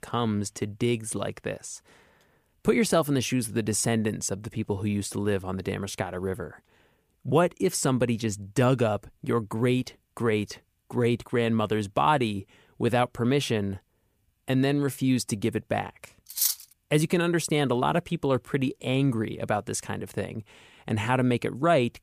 comes to digs like this put yourself in the shoes of the descendants of the people who used to live on the damascata river what if somebody just dug up your great great great grandmother's body without permission and then refused to give it back as you can understand, a lot of people are pretty angry about this kind of thing, and how to make it right